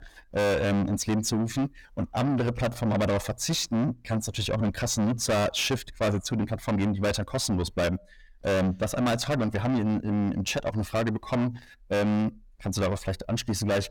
äh, ins Leben zu rufen und andere Plattformen aber darauf verzichten, kann es natürlich auch einen krassen Nutzershift quasi zu den Plattformen geben, die weiter kostenlos bleiben. Ähm, das einmal als Frage. Und wir haben hier in, im, im Chat auch eine Frage bekommen, ähm, kannst du darauf vielleicht anschließen gleich,